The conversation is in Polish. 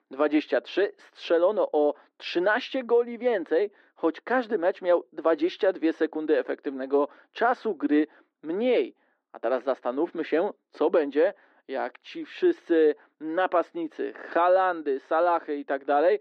2022-23 strzelono o 13 goli więcej, choć każdy mecz miał 22 sekundy efektywnego czasu gry mniej. A teraz zastanówmy się, co będzie, jak ci wszyscy napastnicy, Halandy, salachy i tak dalej